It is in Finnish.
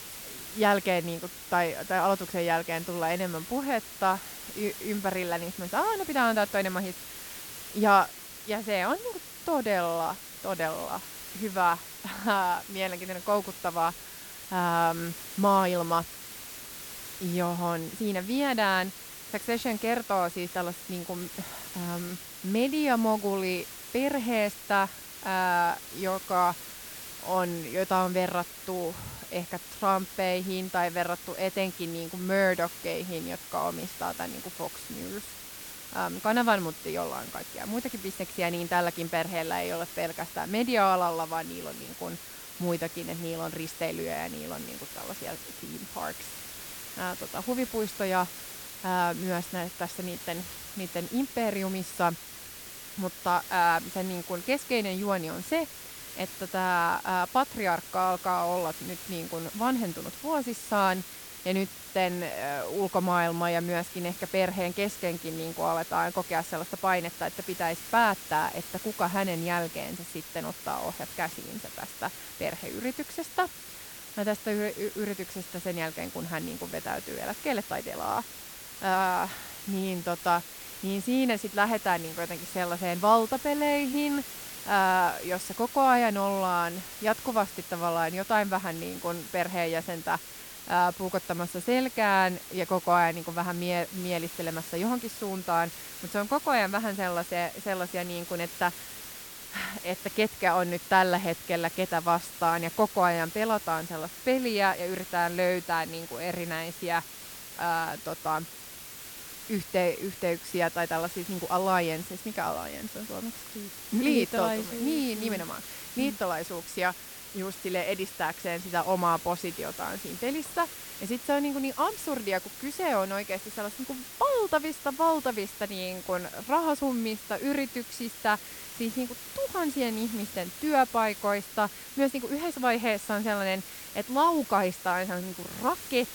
jälkeen, niin kuin, tai, tai aloituksen jälkeen tulla enemmän puhetta y- ympärillä, niin mä sanoin, pitää antaa toinen mahis. Ja, ja se on niin kuin todella, todella hyvä, äh, mielenkiintoinen, koukuttava ähm, maailma, johon siinä viedään. Succession kertoo siis tällaisesta niin ähm, mediamoguliperheestä, mediamoguli äh, perheestä, on, jota on verrattu ehkä Trumpeihin tai verrattu etenkin niin jotka omistaa tämän niin Fox News. Kanavan, mutta jolla on kaikkia muitakin bisneksiä, niin tälläkin perheellä ei ole pelkästään media-alalla, vaan niillä on niin kuin muitakin, että niillä on risteilyjä ja niillä on niin kuin tällaisia theme parks, ää, tota, huvipuistoja ää, myös näissä tässä niiden imperiumissa, mutta ää, sen niin kuin keskeinen juoni on se, että tämä äh, patriarkka alkaa olla nyt niin vanhentunut vuosissaan, ja nyt äh, ulkomaailma ja myöskin ehkä perheen keskenkin niin aletaan kokea sellaista painetta, että pitäisi päättää, että kuka hänen jälkeensä sitten ottaa ohjat käsiinsä tästä perheyrityksestä, tai no tästä y- y- yrityksestä sen jälkeen, kun hän niin kun vetäytyy eläkkeelle tai delaa. Äh, niin, tota, niin siinä sitten lähdetään niin jotenkin sellaiseen valtapeleihin, jossa koko ajan ollaan jatkuvasti tavallaan jotain vähän niin kuin perheenjäsentä puukottamassa selkään ja koko ajan niin kuin vähän mie- mielistelemässä johonkin suuntaan. Mutta se on koko ajan vähän sellaisia, sellaisia niin kuin että, että ketkä on nyt tällä hetkellä ketä vastaan, ja koko ajan pelataan sellaista peliä ja yritetään löytää niin kuin erinäisiä. Ää, tota, Yhtey- yhteyksiä tai tällaisia niin kuin alliances, mikä alliance on suomeksi? Liit- Liittolaisuus. Liittolaisuuksia. Niin, nimenomaan. Liittolaisuuksia just sille edistääkseen sitä omaa positiotaan siinä pelissä. Ja sitten se on niin, kuin niin, absurdia, kun kyse on oikeasti sellaisista niin valtavista, valtavista niin kuin rahasummista, yrityksistä, siis niin kuin tuhansien ihmisten työpaikoista. Myös niin kuin yhdessä vaiheessa on sellainen, että laukaistaan sellainen niin kuin